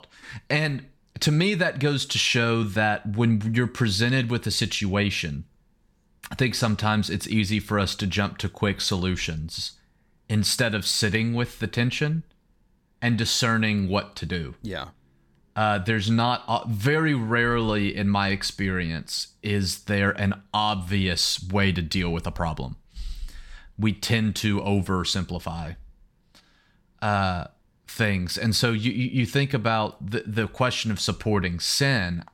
and to me that goes to show that when you're presented with a situation i think sometimes it's easy for us to jump to quick solutions instead of sitting with the tension and discerning what to do yeah uh, there's not uh, very rarely in my experience is there an obvious way to deal with a problem we tend to oversimplify uh, Things and so you you think about the the question of supporting sin.